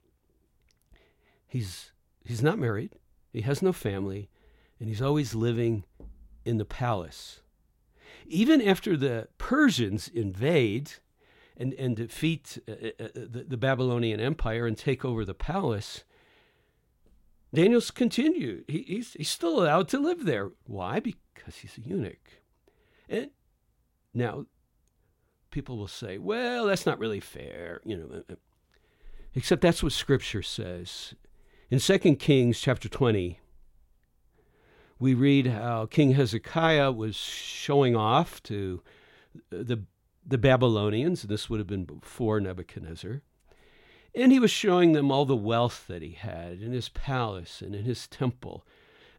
he's, he's not married, he has no family, and he's always living in the palace. Even after the Persians invade and, and defeat uh, uh, the, the Babylonian Empire and take over the palace daniel's continued he, he's, he's still allowed to live there why because he's a eunuch And now people will say well that's not really fair you know except that's what scripture says in 2 kings chapter 20 we read how king hezekiah was showing off to the, the babylonians this would have been before nebuchadnezzar and he was showing them all the wealth that he had in his palace and in his temple.